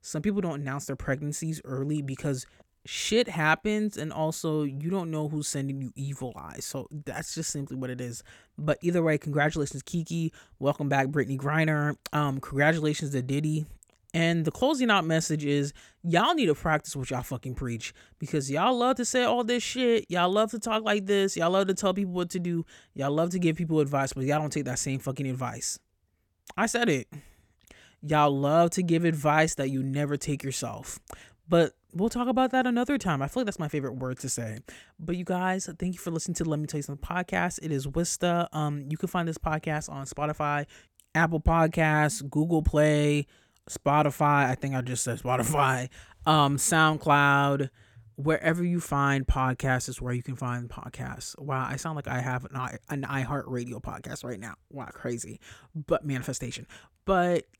some people don't announce their pregnancies early because. Shit happens and also you don't know who's sending you evil eyes. So that's just simply what it is. But either way, congratulations, Kiki. Welcome back, Brittany Griner. Um, congratulations to Diddy. And the closing out message is y'all need to practice what y'all fucking preach because y'all love to say all this shit. Y'all love to talk like this. Y'all love to tell people what to do. Y'all love to give people advice, but y'all don't take that same fucking advice. I said it. Y'all love to give advice that you never take yourself. But we'll talk about that another time. I feel like that's my favorite word to say. But you guys, thank you for listening to Let Me Tell You Something Podcast. It is Wista. Um, you can find this podcast on Spotify, Apple Podcasts, Google Play, Spotify. I think I just said Spotify. Um, SoundCloud, wherever you find podcasts is where you can find podcasts. Wow, I sound like I have an iHeartRadio an I podcast right now. Wow, crazy. But Manifestation. But